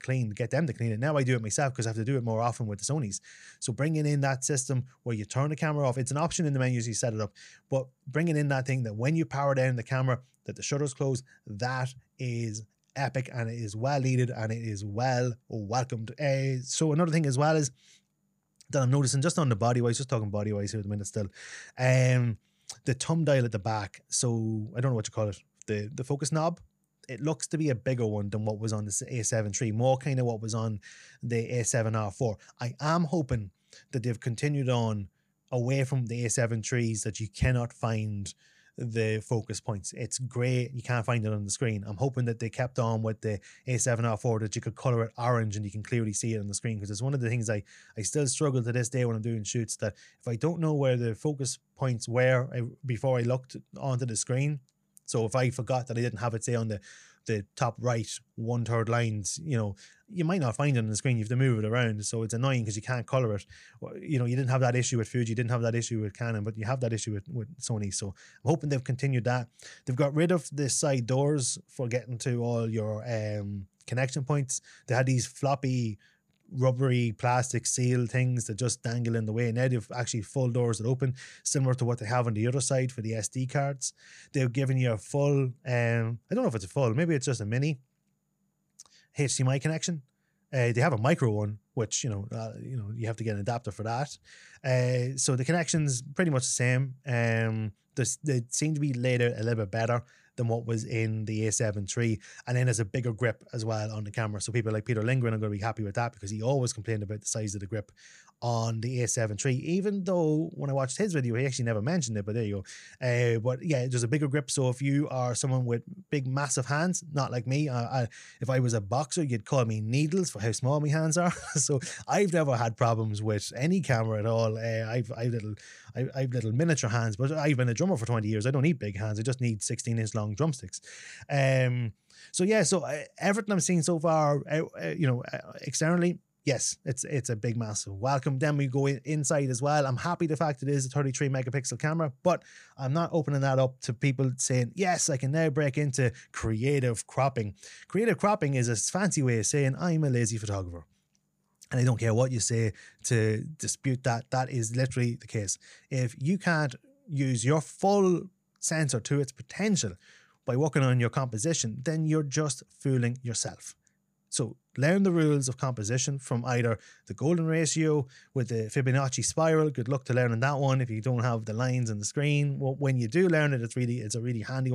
clean get them to clean it now I do it myself because I have to do it more often with the Sonys so bringing in that system where you turn the camera off it's an option in the menu you set it up but bringing in that thing that when you power down the camera that the shutters close that is epic and it is well needed and it is well welcomed uh, so another thing as well is that I'm noticing just on the body wise just talking body wise here at the minute still um the thumb dial at the back, so I don't know what to call it, the the focus knob. It looks to be a bigger one than what was on the A7 tree more kind of what was on the A7 R4. I am hoping that they've continued on away from the A7 Trees so that you cannot find the focus points it's great you can't find it on the screen i'm hoping that they kept on with the a7r4 that you could color it orange and you can clearly see it on the screen because it's one of the things i i still struggle to this day when i'm doing shoots that if i don't know where the focus points were before i looked onto the screen so if i forgot that i didn't have it say on the the top right one third lines you know you might not find it on the screen you have to move it around so it's annoying because you can't color it you know you didn't have that issue with food you didn't have that issue with canon but you have that issue with, with sony so i'm hoping they've continued that they've got rid of the side doors for getting to all your um connection points they had these floppy Rubbery plastic seal things that just dangle in the way. Now they have actually full doors that open, similar to what they have on the other side for the SD cards. They've given you a full. Um, I don't know if it's a full. Maybe it's just a mini HDMI connection. Uh, they have a micro one, which you know, uh, you know, you have to get an adapter for that. Uh, so the connections pretty much the same. Um, they seem to be laid out a little bit better. Than what was in the A7 III. And then there's a bigger grip as well on the camera. So people like Peter Lindgren are going to be happy with that because he always complained about the size of the grip on the A7 III. Even though when I watched his video, he actually never mentioned it, but there you go. Uh, but yeah, there's a bigger grip. So if you are someone with big, massive hands, not like me, uh, I, if I was a boxer, you'd call me needles for how small my hands are. so I've never had problems with any camera at all. Uh, I've, I've, little, I've, I've little miniature hands, but I've been a drummer for 20 years. I don't need big hands. I just need 16 inch long. Drumsticks. Um So, yeah, so everything I've seen so far, you know, externally, yes, it's it's a big mass welcome. Then we go inside as well. I'm happy the fact it is a 33 megapixel camera, but I'm not opening that up to people saying, yes, I can now break into creative cropping. Creative cropping is a fancy way of saying, I'm a lazy photographer. And I don't care what you say to dispute that. That is literally the case. If you can't use your full Sensor to its potential by working on your composition, then you're just fooling yourself. So, learn the rules of composition from either the golden ratio with the Fibonacci spiral. Good luck to learning on that one. If you don't have the lines on the screen, well, when you do learn it, it's really it's a really handy